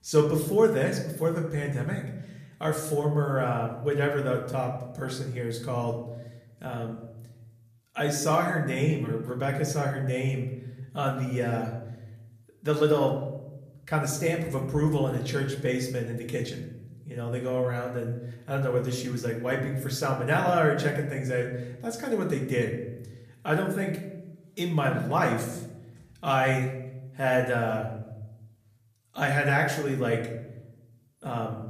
So before this, before the pandemic, our former uh, whatever the top person here is called, um, I saw her name, or Rebecca saw her name, on the uh, the little kind of stamp of approval in the church basement in the kitchen. You know, they go around, and I don't know whether she was like wiping for salmonella or checking things out. That's kind of what they did. I don't think. In my life i had uh, I had actually like um,